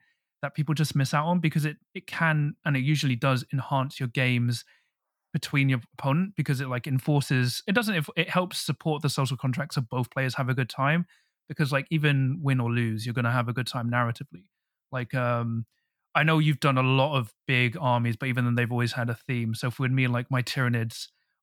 That people just miss out on because it it can and it usually does enhance your games between your opponent because it like enforces it doesn't if it helps support the social contracts so of both players have a good time. Because like even win or lose, you're gonna have a good time narratively. Like um, I know you've done a lot of big armies, but even then they've always had a theme. So if we like my tyranids,